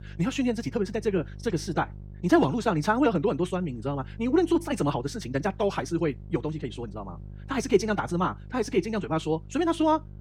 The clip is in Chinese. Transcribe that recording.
。你要训练自己，特别是在这个这个世代，你在网络上，你常常会有很多很多酸民，你知道吗？你无论做再怎么好的事情，人家都还是会有东西可以说，你知道吗？他还是可以尽量打字骂，他还是可以尽量嘴巴说，随便他说啊